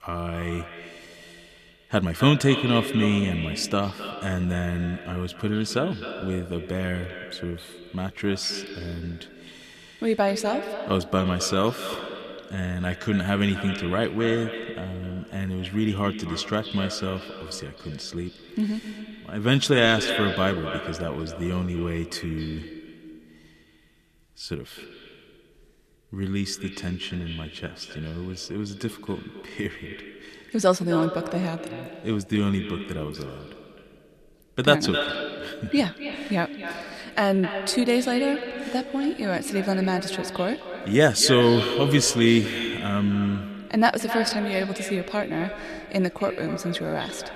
I... Had my phone taken off me and my stuff, and then I was put in a cell with a bare sort of mattress. And were you by yourself? I was by myself, and I couldn't have anything to write with. Um, and it was really hard to distract myself. Obviously, I couldn't sleep. Mm-hmm. I eventually, I asked for a Bible because that was the only way to sort of release the tension in my chest. You know, it was, it was a difficult period it was also the only book they had it was the only book that i was allowed but Fair that's enough. okay yeah yeah and two days later at that point you were at city of london magistrate's court yeah so obviously um and that was the first time you were able to see your partner in the courtroom since your arrest